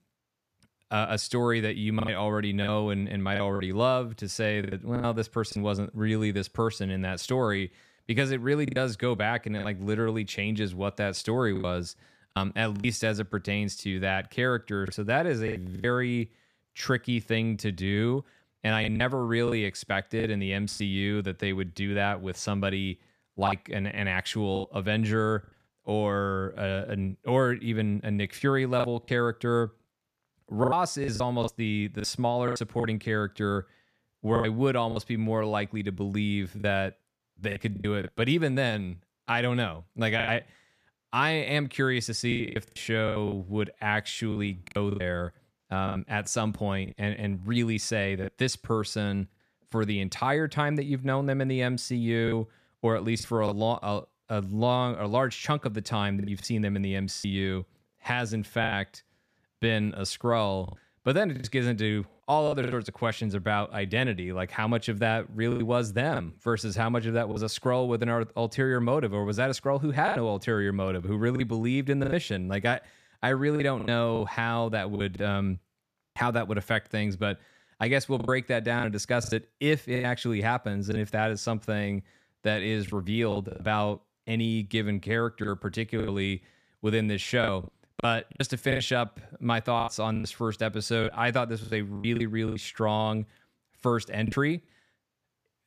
a, a story that you might already know and and might already love to say that, well, this person wasn't really this person in that story because it really does go back and it like literally changes what that story was, um, at least as it pertains to that character. So that is a very tricky thing to do. And I never really expected in the MCU that they would do that with somebody like an, an actual Avenger or uh, an or even a Nick Fury level character. Ross is almost the the smaller supporting character where I would almost be more likely to believe that they could do it. But even then, I don't know. Like I I am curious to see if the show would actually go there. Um, at some point and, and really say that this person, for the entire time that you've known them in the MCU, or at least for a long a, a long a large chunk of the time that you've seen them in the MCU, has in fact been a scroll. But then it just gets into all other sorts of questions about identity. like how much of that really was them versus how much of that was a scroll with an ulterior motive? or was that a scroll who had no ulterior motive, who really believed in the mission? like I, I really don't know how that would um, how that would affect things, but I guess we'll break that down and discuss it if it actually happens and if that is something that is revealed about any given character, particularly within this show. But just to finish up my thoughts on this first episode, I thought this was a really, really strong first entry,